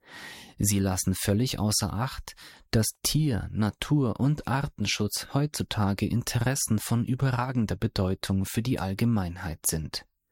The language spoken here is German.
Sie lassen völlig außer Acht, dass Tier, Natur und Artenschutz heutzutage Interessen von überragender Bedeutung für die Allgemeinheit sind.